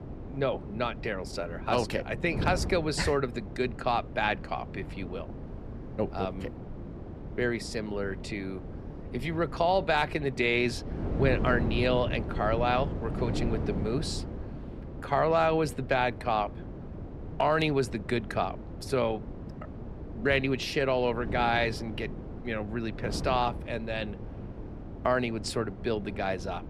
No, not Daryl Sutter. Okay. I think Huska was sort of the good cop, bad cop, if you will. Oh, okay. um, very similar to, if you recall back in the days when Arneel and Carlisle were coaching with the Moose, Carlisle was the bad cop. Arnie was the good cop. So, Randy would shit all over guys and get you know, really pissed off, and then Arnie would sort of build the guys up,